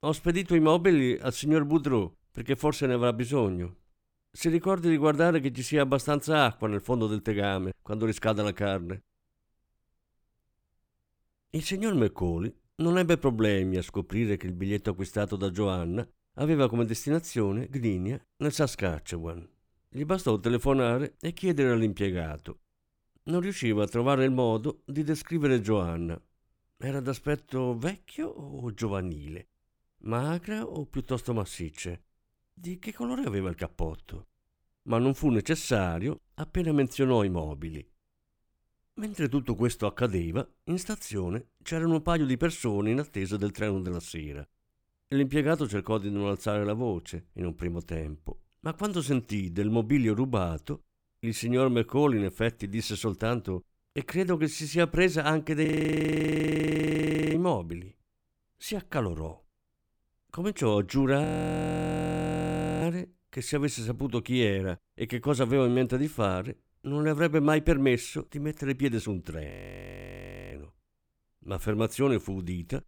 Ho spedito i mobili al signor Boudreau perché forse ne avrà bisogno. Si ricordi di guardare che ci sia abbastanza acqua nel fondo del tegame quando riscada la carne. Il signor Macaulay non ebbe problemi a scoprire che il biglietto acquistato da Joanna aveva come destinazione Grinia nel Saskatchewan. Gli bastò telefonare e chiedere all'impiegato. Non riusciva a trovare il modo di descrivere Joanna. Era d'aspetto vecchio o giovanile? Magra o piuttosto massicce? Di che colore aveva il cappotto? Ma non fu necessario appena menzionò i mobili. Mentre tutto questo accadeva, in stazione c'erano un paio di persone in attesa del treno della sera. L'impiegato cercò di non alzare la voce in un primo tempo. Ma quando sentì del mobilio rubato, il signor McCall in effetti disse soltanto E credo che si sia presa anche dei mobili. Si accalorò. Cominciò a giurare che se avesse saputo chi era e che cosa aveva in mente di fare, non le avrebbe mai permesso di mettere piede su un treno. L'affermazione fu udita